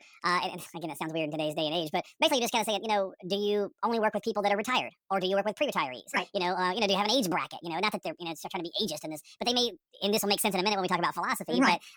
and, and again that sounds weird in today's day and age but basically you're just kind of saying you know do you only work with people that are retired or do you work with pre-retirees right you know uh, you know do you have an age bracket you know not that they're you know they're trying to be ageist in this but they may and this will make sense in a minute when we talk about philosophy. Right.